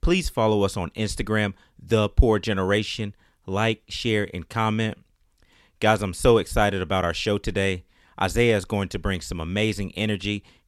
please follow us on Instagram, The Poor Generation. Like, share, and comment. Guys, I'm so excited about our show today. Isaiah is going to bring some amazing energy.